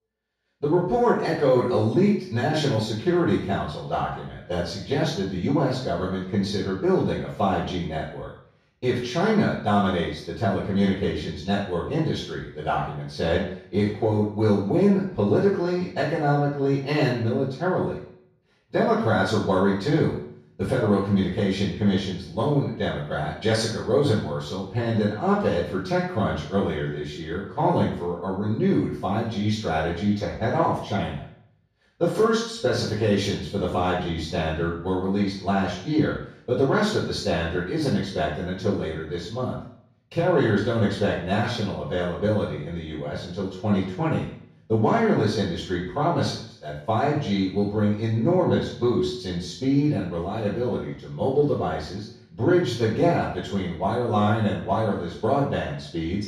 The report echoed a leaked National Security Council document that suggested the US government consider building a 5G network. If China dominates the telecommunications network industry, the document said, it quote will win politically, economically and militarily. Democrats are worried too. The Federal Communication Commission's lone Democrat, Jessica Rosenworcel, penned an op ed for TechCrunch earlier this year, calling for a renewed 5G strategy to head off China. The first specifications for the 5G standard were released last year, but the rest of the standard isn't expected until later this month. Carriers don't expect national availability in the U.S. until 2020. The wireless industry promises that 5G will bring enormous boosts in speed and reliability to mobile devices, bridge the gap between wireline and wireless broadband speeds,